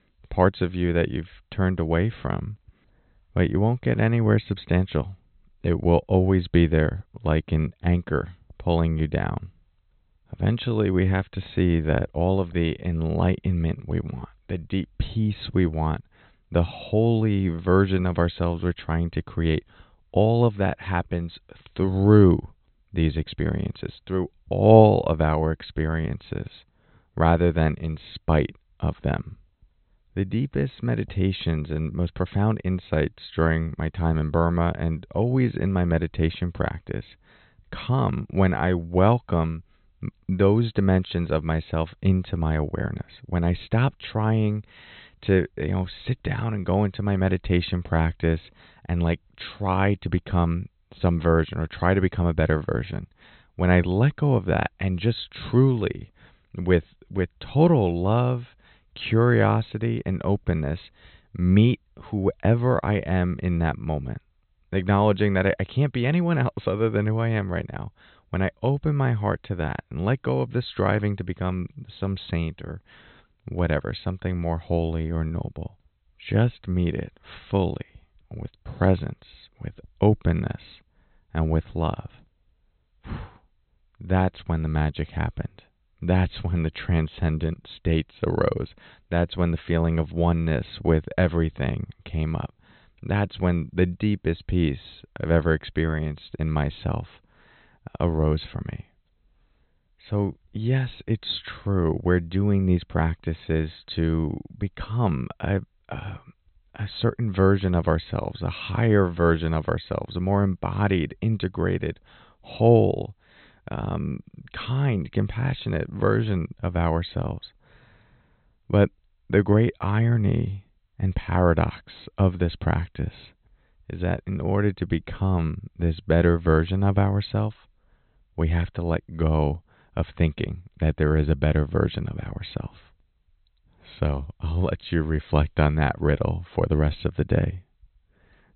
parts of you that you've turned away from but you won't get anywhere substantial it will always be there like an anchor pulling you down Eventually, we have to see that all of the enlightenment we want, the deep peace we want, the holy version of ourselves we're trying to create, all of that happens through these experiences, through all of our experiences, rather than in spite of them. The deepest meditations and most profound insights during my time in Burma and always in my meditation practice come when I welcome those dimensions of myself into my awareness. When I stop trying to, you know, sit down and go into my meditation practice and like try to become some version or try to become a better version. When I let go of that and just truly with with total love, curiosity and openness meet whoever I am in that moment, acknowledging that I, I can't be anyone else other than who I am right now. When I open my heart to that and let go of the striving to become some saint or whatever, something more holy or noble, just meet it fully with presence, with openness, and with love. Whew. That's when the magic happened. That's when the transcendent states arose. That's when the feeling of oneness with everything came up. That's when the deepest peace I've ever experienced in myself. Arose for me, so yes, it's true. We're doing these practices to become a, a a certain version of ourselves, a higher version of ourselves, a more embodied, integrated, whole, um, kind, compassionate version of ourselves. But the great irony and paradox of this practice is that in order to become this better version of ourselves we have to let go of thinking that there is a better version of ourself so i'll let you reflect on that riddle for the rest of the day